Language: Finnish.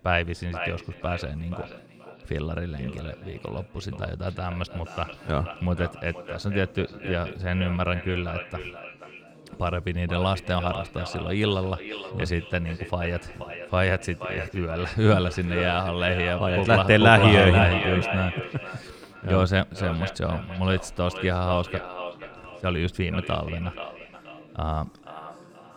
päi, niin joskus pääsee niinku fillarilenkille viikonloppuisin tai jotain tämmöistä. Mutta, mutta et, et, tässä on tietty, ja sen ymmärrän kyllä, että parempi niiden lasten on harrastaa silloin illalla. Mm. Ja sitten niin kuin faijat Vaihat sitten yöllä, yöllä sinne jäähalleihin ja pulla, lähtee pulla lähiöihin. Pulla alleihin, just näin. Joo, se, semmoista se on. Mulla itse tostakin ihan hauska. Se oli just viime talvena. Uh,